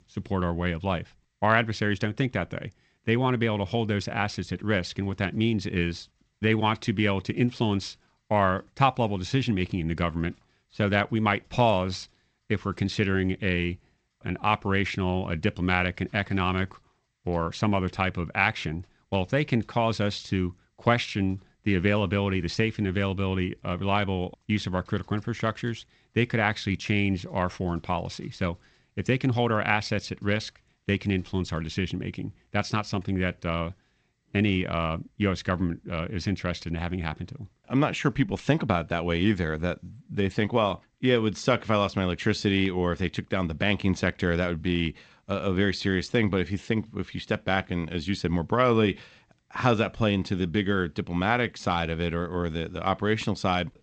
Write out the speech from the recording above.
support our way of life. Our adversaries don't think that they—they they want to be able to hold those assets at risk, and what that means is. They want to be able to influence our top level decision making in the government so that we might pause if we're considering a, an operational, a diplomatic, an economic, or some other type of action. Well, if they can cause us to question the availability, the safe and availability of reliable use of our critical infrastructures, they could actually change our foreign policy. So if they can hold our assets at risk, they can influence our decision making. That's not something that. Uh, any uh, US government uh, is interested in having happen to them. I'm not sure people think about it that way either. That they think, well, yeah, it would suck if I lost my electricity or if they took down the banking sector. That would be a, a very serious thing. But if you think, if you step back, and as you said, more broadly, how does that play into the bigger diplomatic side of it or, or the, the operational side?